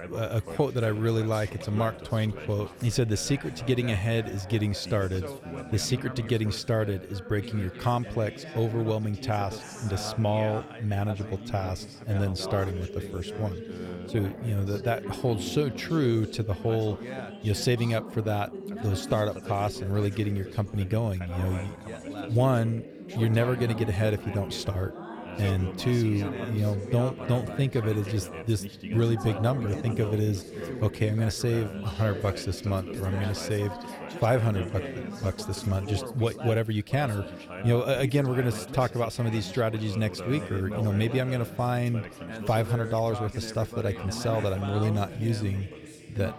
a quote that I really like. It's a Mark Twain quote. He said, The secret to getting ahead is getting started. The secret to getting started is breaking your complex, overwhelming tasks into small, manageable tasks and then starting with the first one. So, you know, the, that holds so true to the whole, you know, saving up for that, those startup costs and really getting your company going. You know, you, one, you're never going to get ahead if you don't start and two you know don't don't think of it as just this really big number think of it as okay i'm going to save a hundred bucks this month or i'm going to save five hundred bucks this month just whatever you can or you know again we're going to talk about some of these strategies next week or you know maybe i'm going to find five hundred dollars worth of stuff that i can sell that i'm really not using that